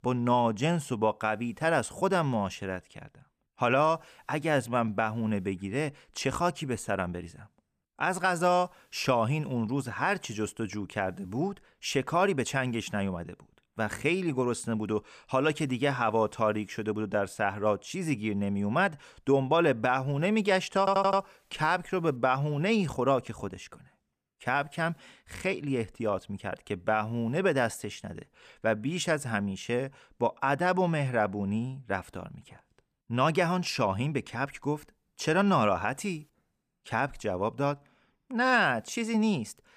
با ناجنس و با قوی تر از خودم معاشرت کردم حالا اگه از من بهونه بگیره چه خاکی به سرم بریزم از غذا شاهین اون روز هر چی جستجو کرده بود شکاری به چنگش نیومده بود و خیلی گرسنه بود و حالا که دیگه هوا تاریک شده بود و در صحرا چیزی گیر نمی اومد دنبال بهونه میگشت تا کبک رو به بهونه خوراک خودش کنه کبک هم خیلی احتیاط میکرد که بهونه به دستش نده و بیش از همیشه با ادب و مهربونی رفتار میکرد ناگهان شاهین به کبک گفت چرا ناراحتی کبک جواب داد نه چیزی نیست